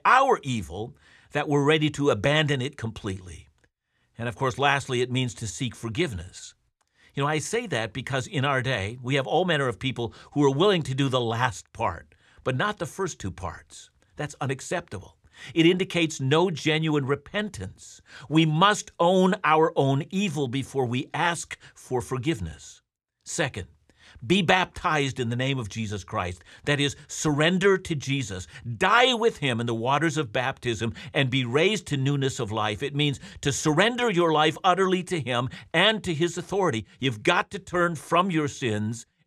our evil that we're ready to abandon it completely and of course, lastly, it means to seek forgiveness. You know, I say that because in our day, we have all manner of people who are willing to do the last part, but not the first two parts. That's unacceptable. It indicates no genuine repentance. We must own our own evil before we ask for forgiveness. Second, be baptized in the name of Jesus Christ. That is, surrender to Jesus. Die with him in the waters of baptism and be raised to newness of life. It means to surrender your life utterly to him and to his authority. You've got to turn from your sins